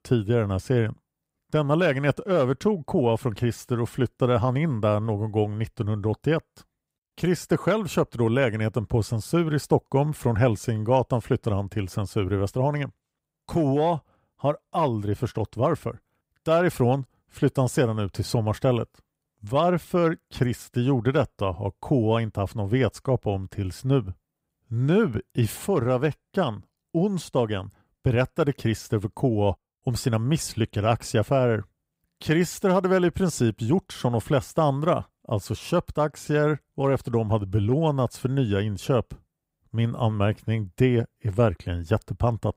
tidigare i den här serien. Denna lägenhet övertog KA från Christer och flyttade han in där någon gång 1981. Christer själv köpte då lägenheten på Censur i Stockholm, från Helsinggatan. flyttade han till Censur i Västerhaninge. KA har aldrig förstått varför. Därifrån flyttade han sedan ut till sommarstället. Varför Christer gjorde detta har K inte haft någon vetskap om tills nu. Nu i förra veckan, onsdagen, berättade Christer för K om sina misslyckade aktieaffärer. Christer hade väl i princip gjort som de flesta andra, alltså köpt aktier varefter de hade belånats för nya inköp. Min anmärkning, det är verkligen